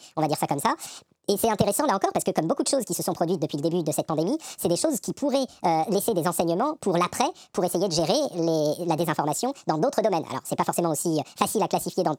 on va dire ça comme ça. Et c'est intéressant là encore parce que comme beaucoup de choses qui se sont produites depuis le début de cette pandémie, c'est des choses qui pourraient euh, laisser des enseignements pour l'après, pour essayer de gérer les, la désinformation dans d'autres domaines. Alors c'est pas forcément aussi facile à classifier dans,